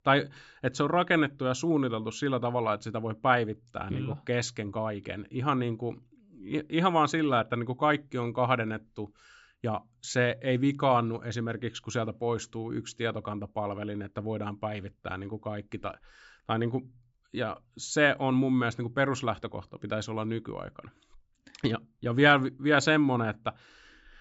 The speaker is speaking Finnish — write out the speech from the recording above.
tai että se on rakennettu ja suunniteltu sillä tavalla, että sitä voi päivittää mm. niinku kesken kaiken ihan, niinku, ihan vaan sillä, että niinku kaikki on kahdennettu. Ja se ei vikaannu esimerkiksi, kun sieltä poistuu yksi tietokantapalvelin, että voidaan päivittää kaikki. Ja se on mun mielestä peruslähtökohtaa, pitäisi olla nykyaikana Ja vielä semmoinen,